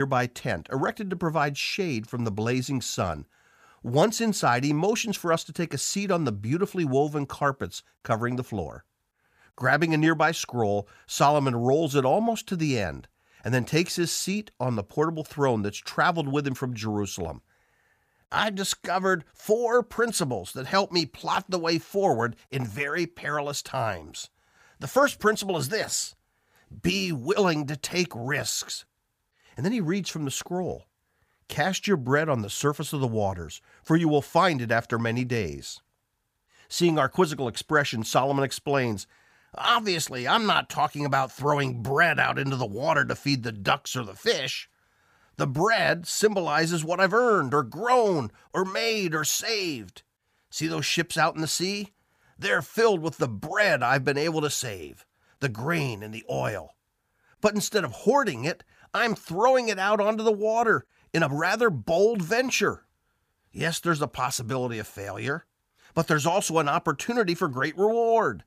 tent erected to provide shade from the blazing sun. Once inside, he motions for us to take a seat on the beautifully woven carpets covering the floor. Grabbing a nearby scroll, Solomon rolls it almost to the end and then takes his seat on the portable throne that's traveled with him from Jerusalem. I discovered four principles that help me plot the way forward in very perilous times. The first principle is this: Be willing to take risks. And then he reads from the scroll, Cast your bread on the surface of the waters, for you will find it after many days. Seeing our quizzical expression, Solomon explains, Obviously, I am not talking about throwing bread out into the water to feed the ducks or the fish. The bread symbolizes what I've earned or grown or made or saved. See those ships out in the sea? They're filled with the bread I've been able to save, the grain and the oil. But instead of hoarding it, I'm throwing it out onto the water in a rather bold venture. Yes, there's a possibility of failure, but there's also an opportunity for great reward.